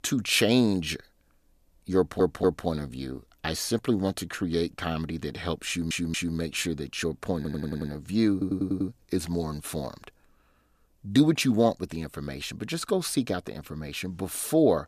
to change your point of view i simply want to create comedy that helps you make sure that your point of view is more informed do what you want with the information but just go seek out the information before